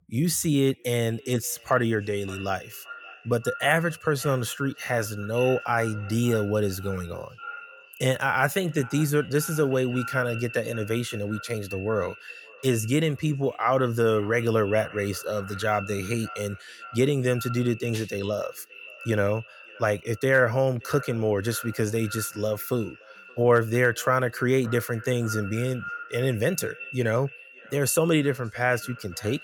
you see it and it's part of your daily life. But the average person on the street has no idea what is going on. And I think that these are this is a way we kind of get that innovation and we change the world, is getting people out of the regular rat race of the job they hate and getting them to do the things that they love. You know, like if they're at home cooking more just because they just love food, or if they're trying to create different things and being an inventor. You know, there are so many different paths you can